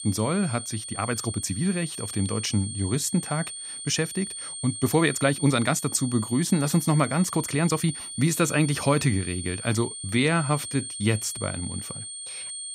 soll, hat sich die Arbeitsgruppe Zivilrecht auf dem Deutschen Juristentag beschäftigt. Und bevor wir jetzt gleich unseren Gast dazu begrüßen, lass uns noch mal ganz kurz klären, Sophie, wie ist das eigentlich heute geregelt? Also, wer haftet jetzt bei einem Unfall?